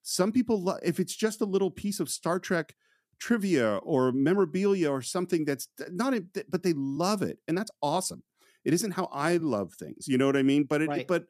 some people love if it's just a little piece of Star Trek trivia or memorabilia or something that's not, a, but they love it. And that's awesome. It isn't how I love things. You know what I mean? But, it, right. but,